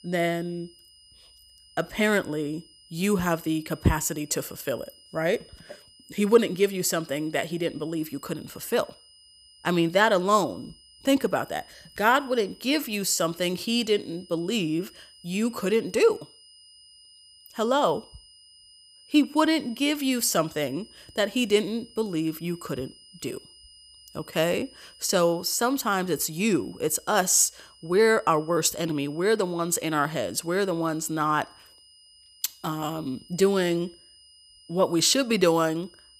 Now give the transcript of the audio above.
then apparently you have the capacity to fulfill it, right? He wouldn't give you something that he didn't believe you couldn't fulfill. I mean, that alone, think about that. God wouldn't give you something he didn't believe you couldn't do. Hello? He wouldn't give you something that he didn't believe you couldn't do okay so sometimes it's you it's us we're our worst enemy we're the ones in our heads we're the ones not um, doing what we should be doing